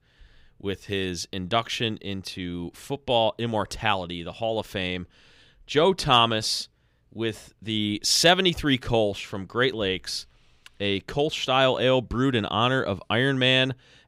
with his induction into football immortality, the Hall of Fame, Joe Thomas. With the seventy three Kolsch from Great Lakes, a Kolsch style ale brewed in honor of Iron Man